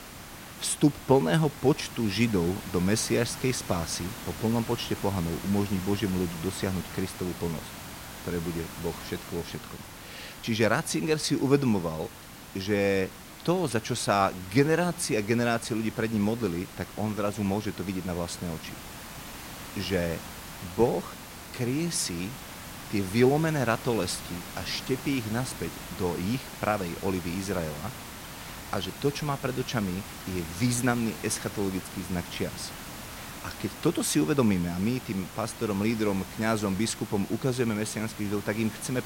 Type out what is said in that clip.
Vstup plného počtu židov do mesiašskej spásy po plnom počte pohanov umožní Božiemu ľudu dosiahnuť Kristovú plnosť, ktoré bude Boh všetko vo všetkom. Čiže Ratzinger si uvedomoval, že to, za čo sa generácie a generácie ľudí pred ním modlili, tak on vrazu môže to vidieť na vlastné oči. Že Boh kriesí tie vylomené ratolesti a štepí ich naspäť do ich pravej olivy Izraela a že to, čo má pred očami, je významný eschatologický znak čias. A keď toto si uvedomíme a my tým pastorom, lídrom, kňazom, biskupom ukazujeme mesiánsky židov, tak im chceme